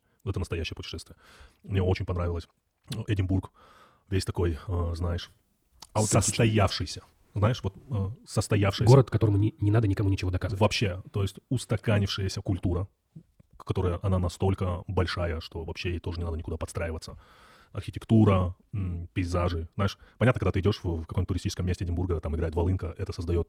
Это настоящее путешествие. Мне очень понравилось Эдинбург. Весь такой, знаешь, состоявшийся. Знаешь, вот Город, которому не, не надо никому ничего доказывать. Вообще. То есть устаканившаяся культура, которая она настолько большая, что вообще ей тоже не надо никуда подстраиваться. Архитектура, пейзажи. Знаешь, понятно, когда ты идешь в, в каком-нибудь туристическом месте Эдинбурга, там играет волынка, это создает